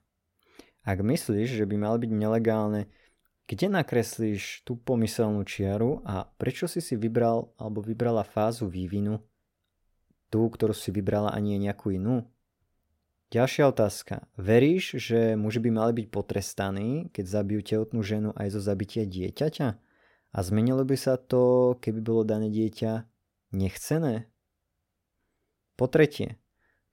Ak myslíš, že by mal byť nelegálne, kde nakreslíš tú pomyselnú čiaru a prečo si si vybral alebo vybrala fázu vývinu? Tú, ktorú si vybrala a nie nejakú inú? Ďalšia otázka. Veríš, že muži by mali byť potrestaní, keď zabijú tehotnú ženu aj zo zabitia dieťaťa? A zmenilo by sa to, keby bolo dané dieťa nechcené? Po tretie.